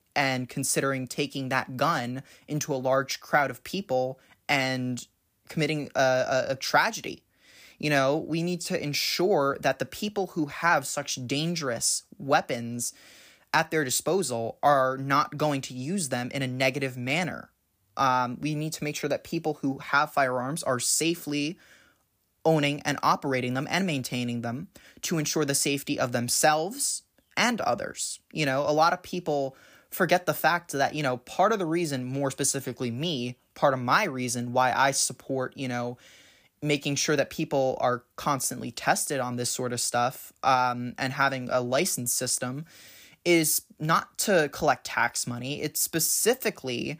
and considering taking that gun into a large crowd of people and committing a, a, a tragedy. You know, we need to ensure that the people who have such dangerous weapons at their disposal are not going to use them in a negative manner. Um, we need to make sure that people who have firearms are safely owning and operating them and maintaining them to ensure the safety of themselves and others. you know, a lot of people forget the fact that, you know, part of the reason, more specifically me, part of my reason why i support, you know, making sure that people are constantly tested on this sort of stuff um, and having a license system is not to collect tax money. it's specifically